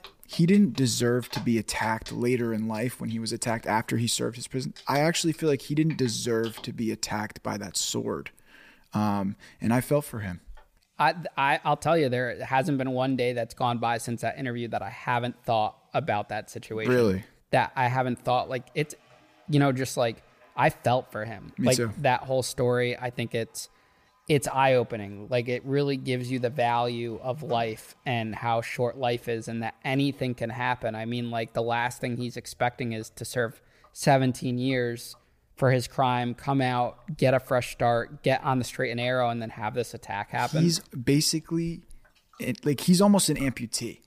he didn't deserve to be attacked later in life when he was attacked after he served his prison I actually feel like he didn't deserve to be attacked by that sword um and I felt for him i i I'll tell you there hasn't been one day that's gone by since that interview that I haven't thought about that situation really that I haven't thought like it's you know just like I felt for him Me like too. that whole story I think it's it's eye opening like it really gives you the value of life and how short life is and that anything can happen. I mean like the last thing he's expecting is to serve 17 years for his crime, come out, get a fresh start, get on the straight and narrow and then have this attack happen. He's basically like he's almost an amputee.